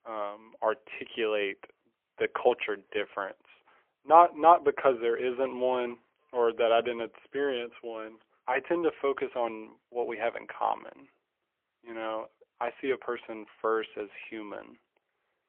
um, articulate the culture difference. Not not because there isn't one, or that I didn't experience one. I tend to focus on what we have in common. You know, I see a person first as human.